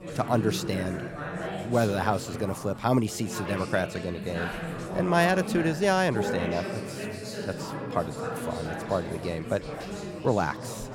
to understand whether the house is going to flip how many seats the Democrats are going to gain and my attitude is yeah I understand that that's that's part of the fun it's part of the game but Relax,